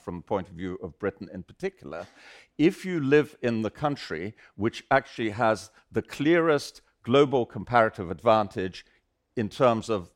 from the point of view of Britain in particular, if you live in the country which actually has the clearest. Global comparative advantage in terms of